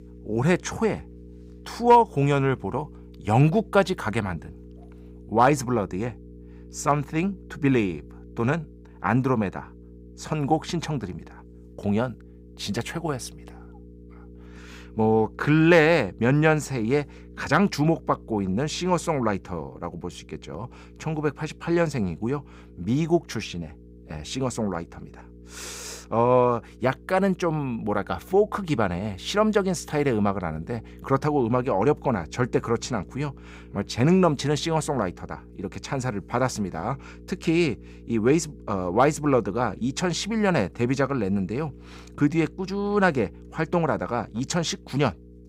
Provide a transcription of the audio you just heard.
올해 초에 투어 공연을 보러 영국까지 가게 만든 와이즈 블러드의 Something to Believe 또는 안드로메다 선곡 신청드립니다. 공연 진짜 최고였습니다. 뭐, 근래 몇년 새에 가장 주목받고 있는 싱어송라이터라고 볼수 있겠죠. 1988년생이고요. 미국 출신의 싱어송라이터입니다. 어, 약간은 좀 뭐랄까 포크 기반의 실험적인 스타일의 음악을 하는데 그렇다고 음악이 어렵거나 절대 그렇진 않고요. 재능 넘치는 싱어송라이터다. 이렇게 찬사를 받았습니다. 특히 이 웨이스 와이스 블러드가 2011년에 데뷔작을 냈는데요. 그 뒤에 꾸준하게 활동을 하다가 2019년,